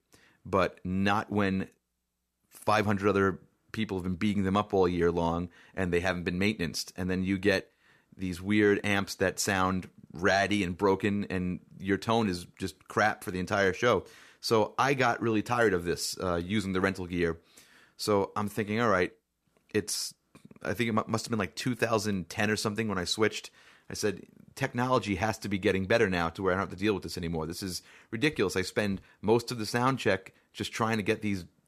but not when 500 other people have been beating them up all year long and they haven't been maintained and then you get these weird amps that sound ratty and broken and your tone is just crap for the entire show so, I got really tired of this uh, using the rental gear. So, I'm thinking, all right, it's, I think it must have been like 2010 or something when I switched. I said, technology has to be getting better now to where I don't have to deal with this anymore. This is ridiculous. I spend most of the sound check just trying to get these